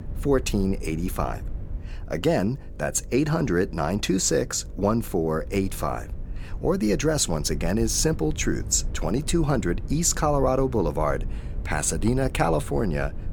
again that's eight hundred nine two six one four eight five or the address once again is simple truths 2200 east colorado boulevard pasadena california